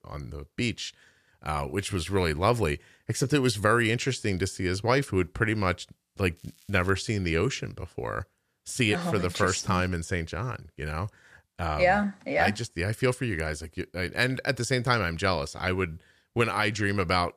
on the beach, uh, which was really lovely. Except it was very interesting to see his wife, who had pretty much like never seen the ocean before, see it oh, for the first time in St. John. You know, um, yeah, yeah. I just yeah, I feel for you guys, like, you, and at the same time I'm jealous. I would when i dream about